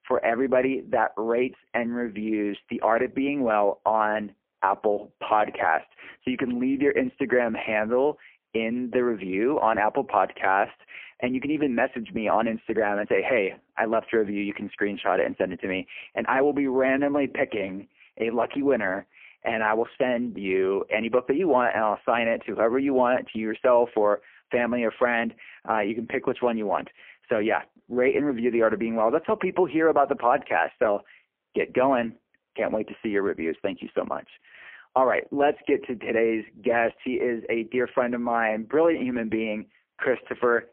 for everybody that rates and reviews the art of being well on apple podcast so you can leave your instagram handle in the review on Apple Podcast. And you can even message me on Instagram and say, Hey, I left your review. You can screenshot it and send it to me. And I will be randomly picking a lucky winner. And I will send you any book that you want and I'll sign it to whoever you want to yourself or family or friend. Uh, you can pick which one you want. So, yeah, rate and review The Art of Being Well. That's how people hear about the podcast. So get going. Can't wait to see your reviews. Thank you so much. All right, let's get to today's guest. He is a dear friend of mine, brilliant human being, Christopher